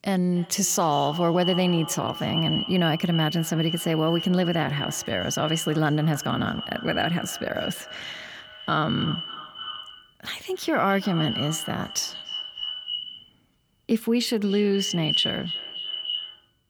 and to solve, or whether they need solving, and you know, I could imagine somebody could say, "Well, we can live without house sparrows." Obviously, London has gone on without house sparrows. Um, I think your argument is that if we should lose nature,